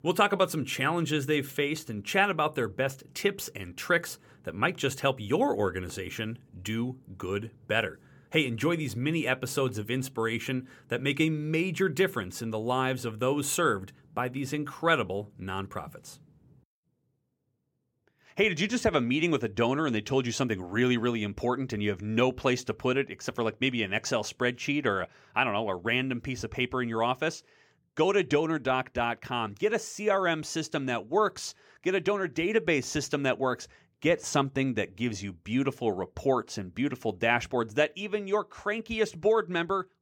We'll talk about some challenges they've faced and chat about their best tips and tricks that might just help your organization do good better. Hey, enjoy these mini episodes of inspiration that make a major difference in the lives of those served by these incredible nonprofits hey did you just have a meeting with a donor and they told you something really really important and you have no place to put it except for like maybe an excel spreadsheet or a, i don't know a random piece of paper in your office go to donordoc.com get a crm system that works get a donor database system that works get something that gives you beautiful reports and beautiful dashboards that even your crankiest board member